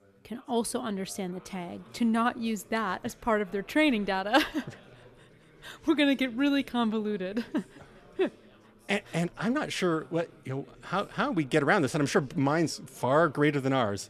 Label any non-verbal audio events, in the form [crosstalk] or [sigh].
Can also understand the tag to not use that as part of their training data. [laughs] We're gonna get really convoluted, [laughs] and, and I'm not sure what you know how how we get around this. And I'm sure minds far greater than ours